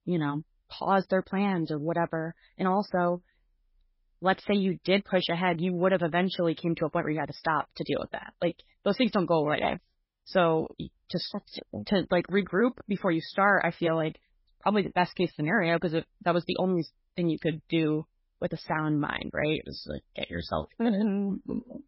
you know, pause their plans or whatever. And also, let's say you did push ahead, you would have eventually came to a point where you had to stop to deal with that. Like those things don't go away. Right yes. So just to, to, to like regroup before you start, I feel like probably the best case scenario because that was the only thing you could do with a sound mind, right? It was like get yourself in. Mm-hmm.